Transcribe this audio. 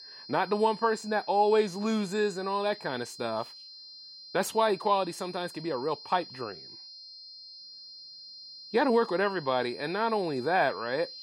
Not the one person that always loses and all that kind of stuff. That's why equality sometimes can be a real pipe dream. You got to work with everybody. And not only that, right?